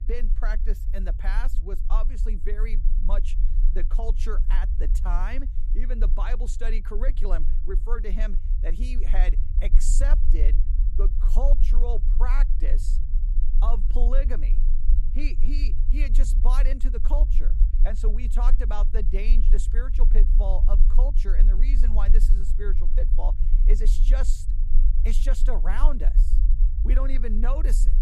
been practiced in the past was obviously very much the culture at the time even the bible study curriculum referred to him that he had accepted the cultural practice of polygamy he, he, he had just bought into the culture and so we talked about the danger the spiritual pitfall of culture and the reason why this is a spiritual pitfall is it's just it's just around us we don't even notice it